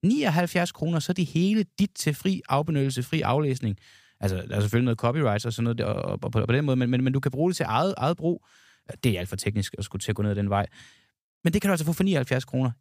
79 kroner, så er det hele dit til fri afbenødelse, fri aflæsning. Altså, der er selvfølgelig noget copyright og sådan noget og, og, og, og på den måde, men, men, men du kan bruge det til eget, eget brug. Det er alt for teknisk at skulle til at gå ned ad den vej. Men det kan du altså få for 79 kroner.